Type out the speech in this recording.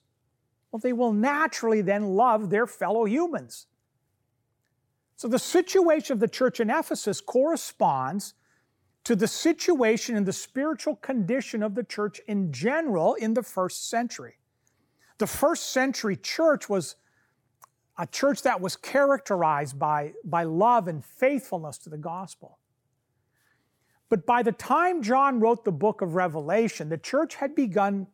well, they will naturally then love their fellow humans. So, the situation of the church in Ephesus corresponds to the situation and the spiritual condition of the church in general in the first century. The first century church was a church that was characterized by, by love and faithfulness to the gospel. But by the time John wrote the book of Revelation, the church had begun.